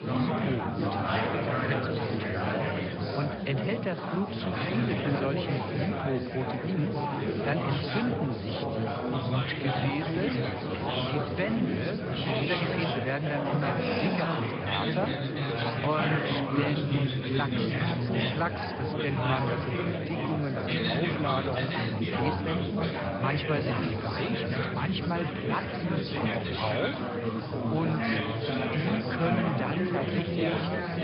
Lipoproteine, also Fettproteine. Und enthält das Blut zu viele von solchen Lipoproteinen, dann entzünden sich die Blutgefäße und die Wände dieser Gefäße werden dann immer dicker und härter. Und bilden Plaques aus. Also Plaques, das kennt man, das sind Verdickungen, das sind Auflagerungen an den Gefäßwänden. Manchmal sind die weich und manchmal platzen die auch auf. Und die können dann tatsächlich